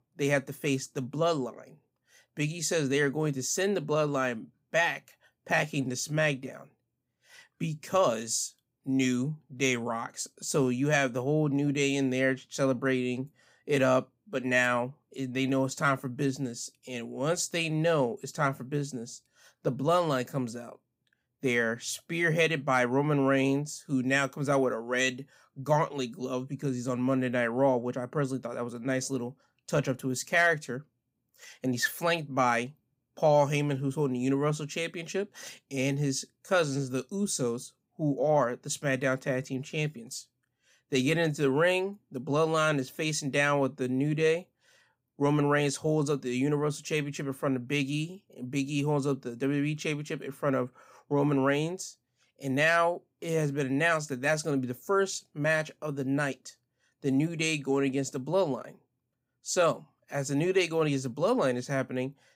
they have to face the bloodline. Biggie says they are going to send the bloodline back packing the SmackDown. Because New Day rocks. So you have the whole New Day in there celebrating it up, but now they know it's time for business. And once they know it's time for business, the bloodline comes out. They're spearheaded by Roman Reigns, who now comes out with a red gauntlet glove because he's on Monday Night Raw, which I personally thought that was a nice little touch up to his character. And he's flanked by. Paul Heyman, who's holding the Universal Championship, and his cousins, the Usos, who are the SmackDown Tag Team Champions. They get into the ring. The Bloodline is facing down with the New Day. Roman Reigns holds up the Universal Championship in front of Big E. And Big E holds up the WWE Championship in front of Roman Reigns. And now it has been announced that that's going to be the first match of the night the New Day going against the Bloodline. So, as the New Day going against the Bloodline is happening,